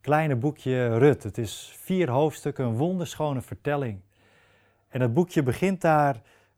kleine boekje Rut. Het is vier hoofdstukken, een wonderschone vertelling. En dat boekje begint daar